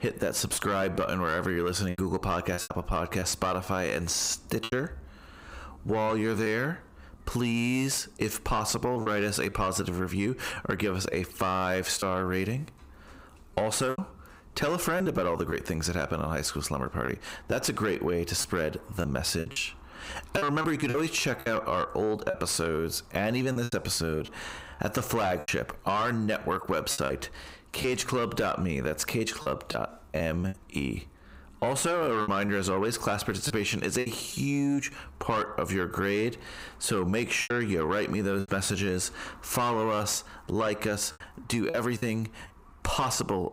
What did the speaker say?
Hit that subscribe button wherever you're listening Google Podcasts, Apple Podcasts, Spotify, and Stitcher. While you're there, please, if possible, write us a positive review or give us a five star rating. Also, tell a friend about all the great things that happened on High School Slumber Party. That's a great way to spread the message. And remember, you could always check out our old episodes and even this episode at the flagship, our network website, cageclub.me. That's cageclub.me. Also, a reminder as always, class participation is a huge part of your grade. So make sure you write me those messages, follow us, like us, do everything possible